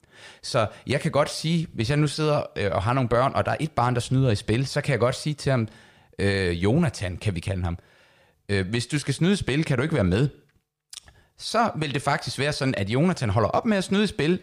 Så jeg kan godt sige, hvis jeg nu sidder og har nogle børn, og der er et barn, der snyder i spil, så kan jeg godt sige til ham, øh, Jonathan kan vi kalde ham, øh, hvis du skal snyde i spil, kan du ikke være med, så vil det faktisk være sådan, at Jonathan holder op med at snyde i spil,